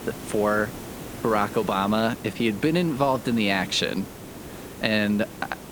for Barack Obama if he had been involved in the action. And